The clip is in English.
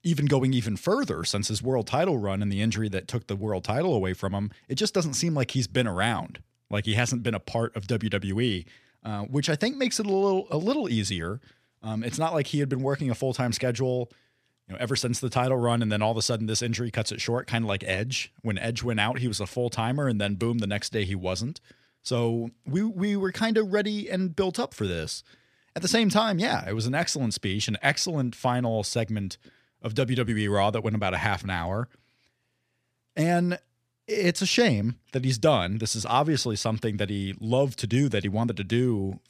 even going even further, since his world title run and the injury that took the world title away from him, it just doesn't seem like he's been around. Like he hasn't been a part of WWE, uh, which I think makes it a little a little easier. Um, it's not like he had been working a full time schedule, you know, ever since the title run, and then all of a sudden this injury cuts it short. Kind of like Edge, when Edge went out, he was a full timer, and then boom, the next day he wasn't. So we we were kind of ready and built up for this. At the same time, yeah, it was an excellent speech, an excellent final segment of WWE Raw that went about a half an hour. And it's a shame that he's done. This is obviously something that he loved to do, that he wanted to do